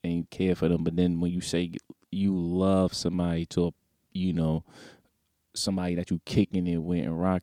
and care for them, but then when you say you love somebody to, a, you know, somebody that you kicking it with and